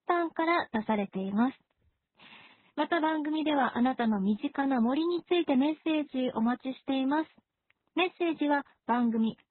版から出されています。また番組ではあなたの身近な森についてメッセージお待ちしています。メッセージは番組